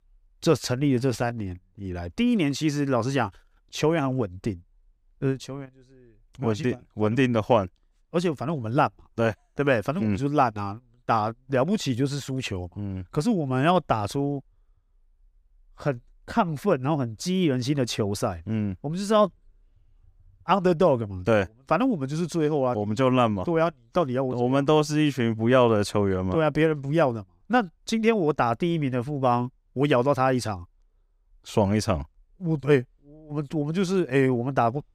这成立的这三年以来，第一年其实老实讲，球员很稳定，呃、就是，球员就是稳定稳定的换，而且反正我们烂嘛，对对不对？反正我们就烂啊、嗯，打了不起就是输球，嗯，可是我们要打出很。亢奋，然后很激励人心的球赛。嗯，我们就是要 underdog 嘛，对，反正我们就是最后啊，我们就烂嘛。对啊，到底要我们，我们都是一群不要的球员嘛。对啊，别人不要的嘛。那今天我打第一名的副帮，我咬到他一场，爽一场。我，哎、欸，我们我们就是，哎、欸，我们打不